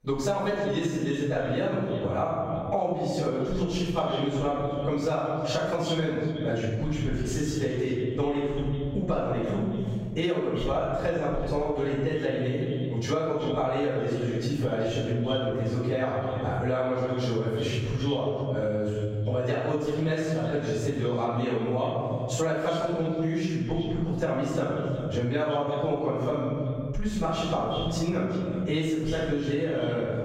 donc, ça en fait, l'idée c'est de les établir. Donc voilà, ambitieux, euh, toujours chiffrable et mesurable. Comme ça, chaque fin de semaine, Bah du coup, tu peux fixer si tu as été dans les clous ou pas dans les clous. Et encore une fois, très important de les deadliner. Donc tu vois, quand on parlait euh, des objectifs euh, à l'échelle d'une boîte, donc les OKR, bah, là, moi j'avoue que je réfléchis toujours, euh, on va dire, au trimestre après que j'essaye de ramener au mois. Sur la création de contenu, je suis beaucoup plus court-termiste. J'aime bien avoir, du coup, encore une fois, plus marché par routine. Et c'est pour ça que j'ai